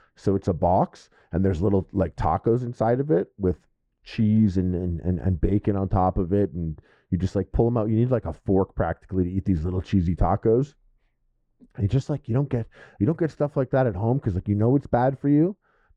So it's a box, and there's little like tacos inside of it with cheese and and, and, and bacon on top of it. And you just like pull them out. You need like a fork practically to eat these little cheesy tacos. And you just like you don't get you don't get stuff like that at home because like you know it's bad for you,